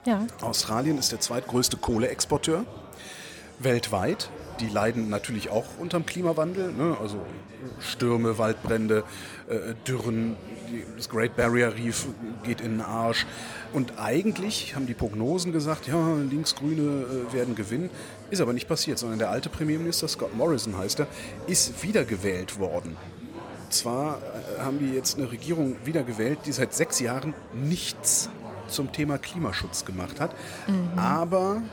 ja. Australien ist der zweitgrößte Kohleexporteur weltweit. Die leiden natürlich auch unterm Klimawandel, ne? also Stürme, Waldbrände, Dürren. Das Great Barrier Reef geht in den Arsch. Und eigentlich haben die Prognosen gesagt, ja, Linksgrüne werden gewinnen, ist aber nicht passiert. Sondern der alte Premierminister Scott Morrison heißt er, ist wiedergewählt worden. Und zwar haben die jetzt eine Regierung wiedergewählt, die seit sechs Jahren nichts zum Thema Klimaschutz gemacht hat, mhm. aber